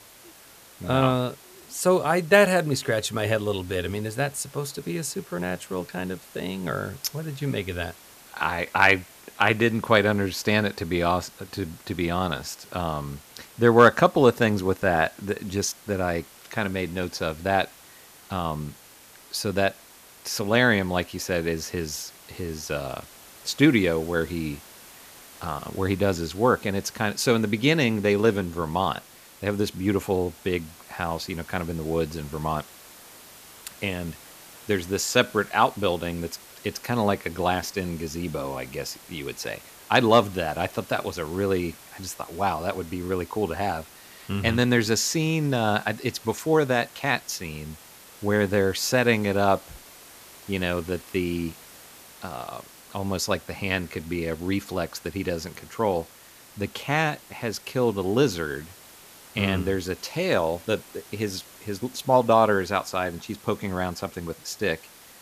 uh so i that had me scratching my head a little bit i mean is that supposed to be a supernatural kind of thing or what did you make of that i i I didn't quite understand it to be os- to to be honest. Um, there were a couple of things with that that just that I kind of made notes of that. Um, so that Solarium, like you said, is his his uh, studio where he uh, where he does his work, and it's kind of so in the beginning they live in Vermont. They have this beautiful big house, you know, kind of in the woods in Vermont, and there's this separate outbuilding that's it's kind of like a glassed in gazebo, I guess you would say. I loved that. I thought that was a really, I just thought, wow, that would be really cool to have. Mm-hmm. And then there's a scene, uh, it's before that cat scene where they're setting it up, you know, that the uh, almost like the hand could be a reflex that he doesn't control. The cat has killed a lizard and mm-hmm. there's a tail that his, his small daughter is outside and she's poking around something with a stick